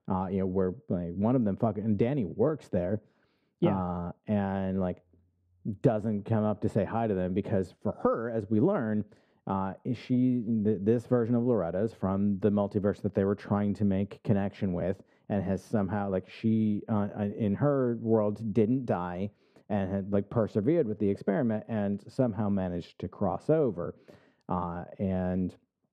uh, you know where like, one of them fucking and Danny works there yeah uh, and like doesn't come up to say hi to them because for her as we learn, uh, she th- this version of loretta's from the multiverse that they were trying to make connection with and has somehow like she uh, in her world didn't die and had like persevered with the experiment and somehow managed to cross over uh, and